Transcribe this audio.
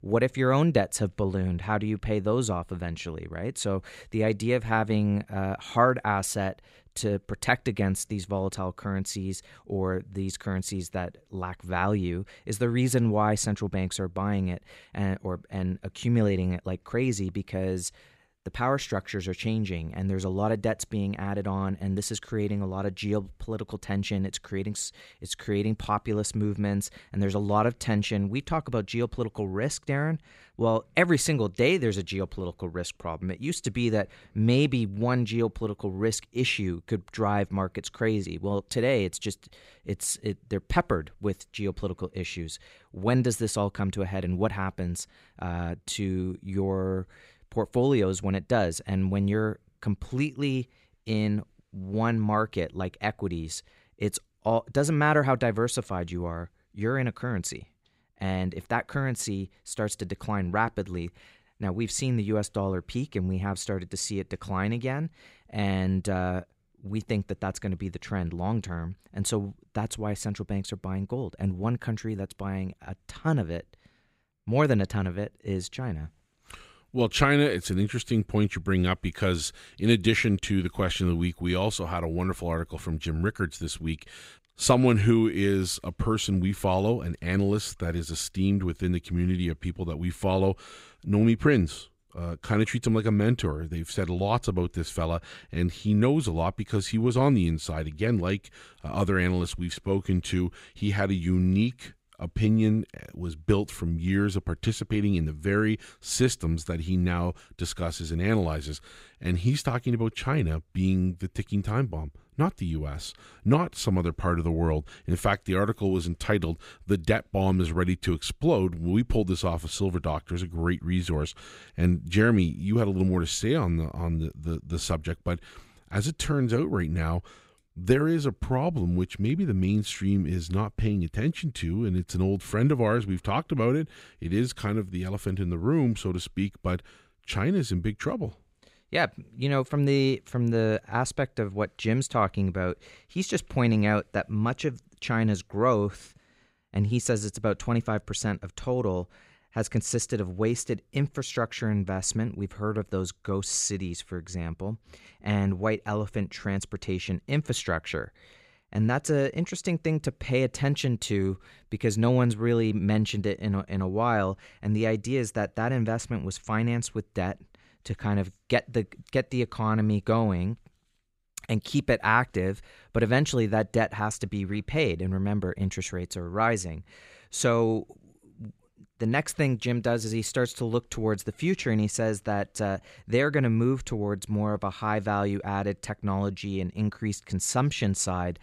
What if your own debts have ballooned? How do you pay those off eventually, right? So the idea of having a hard asset, to protect against these volatile currencies or these currencies that lack value is the reason why central banks are buying it and or and accumulating it like crazy because the power structures are changing, and there's a lot of debts being added on, and this is creating a lot of geopolitical tension. It's creating it's creating populist movements, and there's a lot of tension. We talk about geopolitical risk, Darren. Well, every single day there's a geopolitical risk problem. It used to be that maybe one geopolitical risk issue could drive markets crazy. Well, today it's just it's it, they're peppered with geopolitical issues. When does this all come to a head, and what happens uh, to your portfolios when it does and when you're completely in one market like equities it's all it doesn't matter how diversified you are you're in a currency and if that currency starts to decline rapidly now we've seen the us dollar peak and we have started to see it decline again and uh, we think that that's going to be the trend long term and so that's why central banks are buying gold and one country that's buying a ton of it more than a ton of it is china well, China—it's an interesting point you bring up because, in addition to the question of the week, we also had a wonderful article from Jim Rickards this week. Someone who is a person we follow, an analyst that is esteemed within the community of people that we follow, Nomi Prins—kind uh, of treats him like a mentor. They've said lots about this fella, and he knows a lot because he was on the inside. Again, like uh, other analysts we've spoken to, he had a unique. Opinion was built from years of participating in the very systems that he now discusses and analyzes, and he's talking about China being the ticking time bomb, not the U.S., not some other part of the world. In fact, the article was entitled "The Debt Bomb is Ready to Explode." We pulled this off. of Silver Doctor it's a great resource, and Jeremy, you had a little more to say on the on the the, the subject, but as it turns out, right now there is a problem which maybe the mainstream is not paying attention to and it's an old friend of ours we've talked about it it is kind of the elephant in the room so to speak but china's in big trouble yeah you know from the from the aspect of what jim's talking about he's just pointing out that much of china's growth and he says it's about 25% of total has consisted of wasted infrastructure investment. We've heard of those ghost cities, for example, and white elephant transportation infrastructure, and that's an interesting thing to pay attention to because no one's really mentioned it in a, in a while. And the idea is that that investment was financed with debt to kind of get the get the economy going and keep it active, but eventually that debt has to be repaid, and remember, interest rates are rising, so the next thing jim does is he starts to look towards the future and he says that uh, they're going to move towards more of a high value added technology and increased consumption side